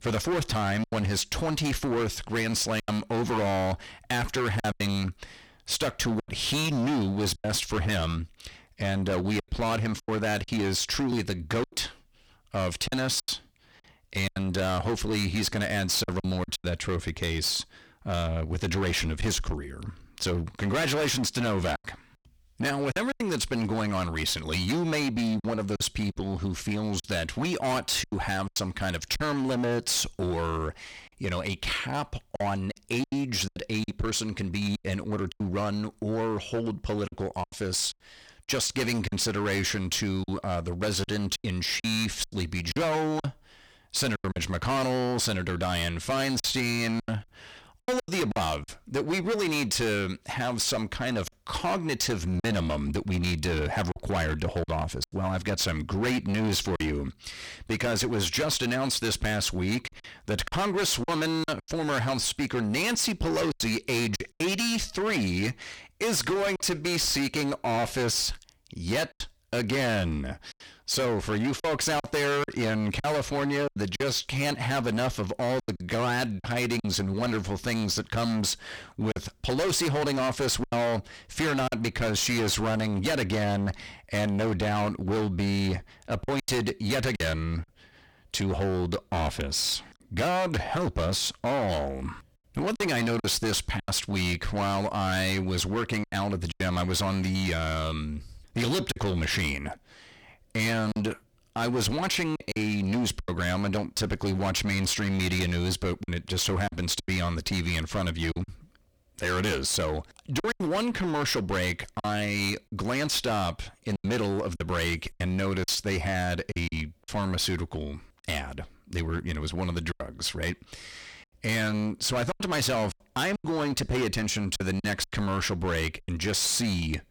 for the fourth time, won his 24th Grand Slam overall after having stuck to what he knew was best for him. And uh, we applaud him for that. He is truly the goat of tennis and uh, hopefully he's going to add several more to that trophy case uh, with the duration of his career so congratulations to novak now with everything that's been going on recently you may be one of those people who feels that we ought to have some kind of term limits or you know a cap on age that a person can be in order to run or hold political office just giving consideration to uh, the resident in chief, Sleepy Joe, Senator Mitch McConnell, Senator Dianne Feinstein, all of the above, that we really need to have some kind of cognitive minimum that we need to have required to hold office. Well, I've got some great news for you because it was just announced this past week that Congresswoman, former House Speaker Nancy Pelosi, age 83, is going to be seeking office yet again so for you folks out there in california that just can't have enough of all the glad tidings and wonderful things that comes with pelosi holding office well fear not because she is running yet again and no doubt will be appointed yet again to hold office god help us all and one thing I noticed this past week while I was working out at the gym, I was on the um, the elliptical machine, and I was watching a news program. I don't typically watch mainstream media news, but when it just so happens to be on the TV in front of you, there it is. So during one commercial break, I glanced up in the middle of the break and noticed they had a pharmaceutical ad. They were, you know, it was one of the drugs, right? And so I thought to myself, I'm going to pay attention to the next commercial break and just see